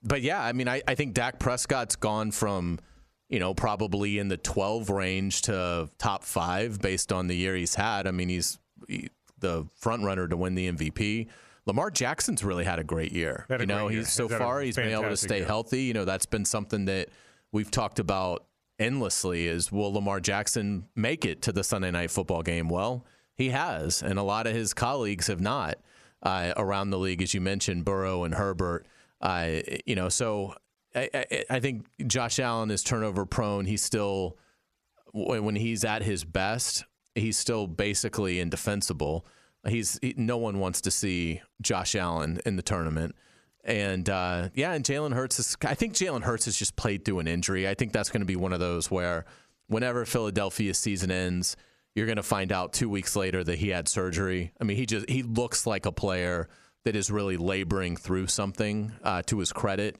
but yeah, I mean I I think Dak Prescott's gone from you know probably in the twelve range to top five based on the year he's had. I mean he's the front runner to win the MVP, Lamar Jackson's really had a great year. Had you know he's year. so he's far he's been able to stay year. healthy. You know that's been something that we've talked about endlessly. Is will Lamar Jackson make it to the Sunday Night Football game? Well, he has, and a lot of his colleagues have not uh, around the league. As you mentioned, Burrow and Herbert. Uh, you know, so I, I think Josh Allen is turnover prone. He's still when he's at his best. He's still basically indefensible. He's he, no one wants to see Josh Allen in the tournament, and uh, yeah, and Jalen Hurts is. I think Jalen Hurts has just played through an injury. I think that's going to be one of those where, whenever Philadelphia's season ends, you're going to find out two weeks later that he had surgery. I mean, he just he looks like a player that is really laboring through something. Uh, to his credit,